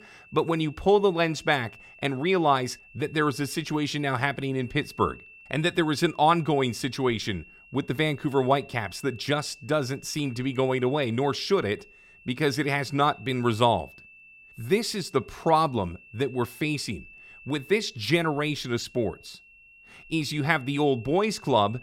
but when you pull the lens back and realize that there is a situation now happening in Pittsburgh and that there is an ongoing situation with the Vancouver Whitecaps that just doesn't seem to be going away, nor should it, because it has not been resolved. This is the problem that we're facing with this generation of sports. Is you have the old boys' club